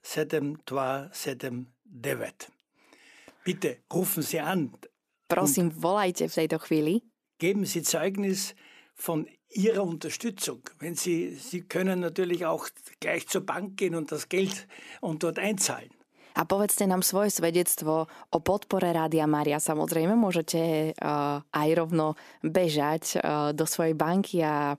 Bitte, Prosím, volajte v tejto chvíli. Si wenn sie, sie können auch und das Geld und dort A povedzte nám svoje svedectvo o podpore Rádia Maria. Samozrejme, môžete uh, aj rovno bežať uh, do svojej banky a,